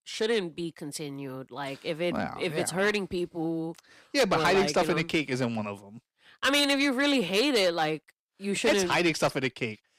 shouldn't be continued. Like, if it well, if yeah. it's hurting people. Yeah, but hiding like, stuff you know, in a cake isn't one of them. I mean, if you really hate it, like, you shouldn't. It's hiding stuff in a cake.